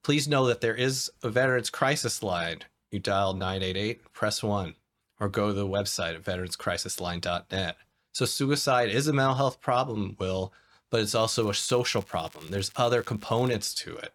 please know that there is a Veterans Crisis Line. You dial 988, press 1, or go to the website at veteranscrisisline.net. So suicide is a mental health problem, Will, but it's also a social problem. There's other components to it